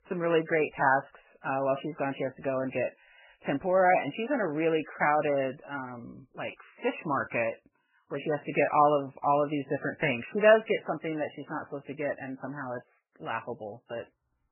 some really great tasks uh while she's gone she has to go and get tempora and she's in a really crowded um like fish market where she has to get all of all of these different things. She does get something that she's not supposed to get and somehow it's laughable that